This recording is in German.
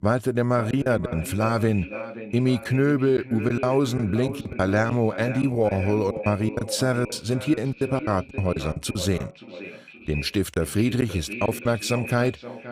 Walter de Maria, den Flavin, Immy Knöbel, Uwe Lausen, Blinky Palermo, Andy Warhol und Maria Zerres sind hier in separaten Häusern zu sehen. Dem Stifter Friedrich ist Aufmerksamkeit,